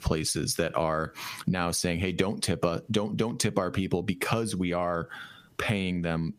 places that are now saying hey don't tip a, don't don't tip our people because we are paying them